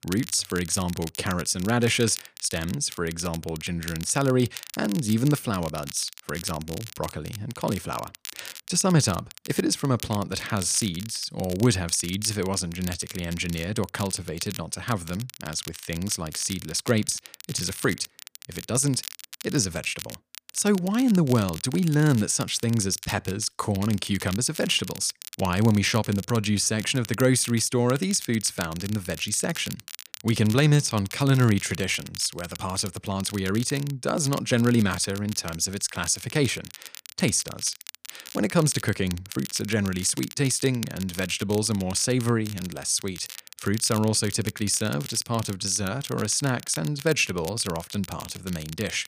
roots, for example, carrots and radishes, stems, for example, ginger and celery, and even the flower buds, for example, broccoli and cauliflower. To sum it up, if it is from a plant that has seeds, or would have seeds if it wasn't genetically engineered or cultivated not to have them, as with things like seedless grapes, it is a fruit. If it doesn't, it is a vegetable. So, why in the world do we learn that such things as peppers, corn, and cucumbers are vegetables? Why, when we shop in the produce section of the grocery store, are these foods found in the veggie section? We can blame it on culinary traditions, where the part of the plant we are eating does not generally matter in terms of its classification. Taste does. When it comes to cooking, fruits are generally sweet tasting, and vegetables are more savoury and less sweet. Fruits are also typically served as part of dessert or as snacks, and vegetables are often part of the main dish.